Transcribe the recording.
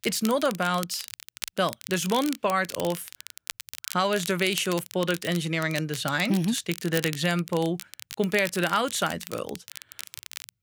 It's not about well, there's one part of how is the ratio of product engineering and design, mm-hmm. to stick to that example, compared to the outside world.